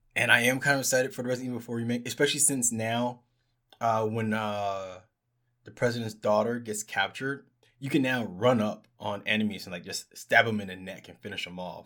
and I am kind of excited for the Resident Evil 4 remake, especially since now, uh when uh the president's daughter gets captured you can now run up on enemies and like just stab them in the neck and finish them